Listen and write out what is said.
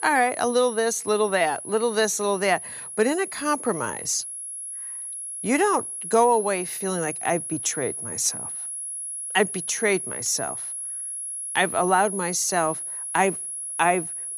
all right. A little this, little that, little this, little that, but in a compromise. You don't go away feeling like I've betrayed myself. I've betrayed myself. I've allowed myself. I've I've